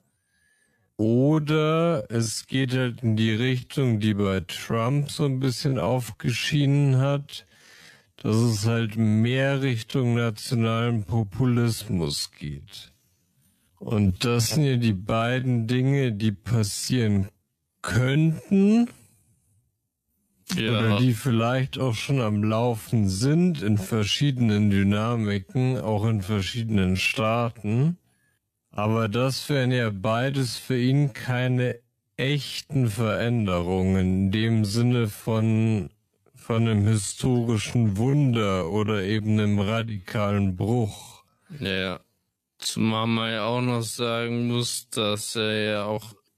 Oder es geht halt in die Richtung, die bei Trump so ein bisschen aufgeschienen hat, dass es halt mehr Richtung nationalen Populismus geht. Und das sind ja die beiden Dinge, die passieren könnten, ja. oder die vielleicht auch schon am Laufen sind in verschiedenen Dynamiken, auch in verschiedenen Staaten. Aber das wären ja beides für ihn keine echten Veränderungen in dem Sinne von, von einem historischen Wunder oder eben einem radikalen Bruch. Ja, zumal man ja auch noch sagen muss, dass er ja auch